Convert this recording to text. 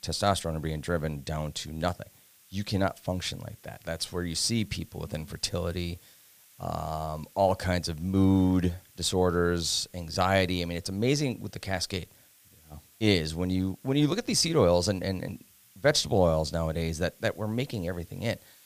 testosterone are being driven down to nothing. You cannot function like that. That's where you see people with infertility, um, all kinds of mood disorders, anxiety. I mean, it's amazing with the cascade yeah. is when you when you look at these seed oils and, and, and vegetable oils nowadays that that we're making everything in.